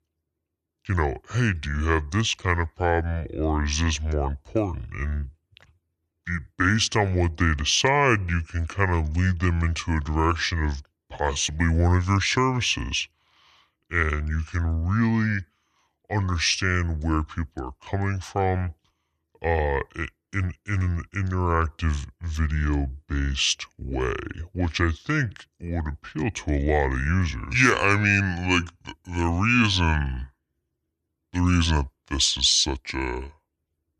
You know, hey, do you have this kind of problem or is this more important? And based on what they decide, you can kind of lead them into a direction of possibly one of your services. And you can really understand where people are coming from uh, in, in an interactive video based way, which I think would appeal to a lot of users. Yeah. I mean, like the reason, the reason that this is such a,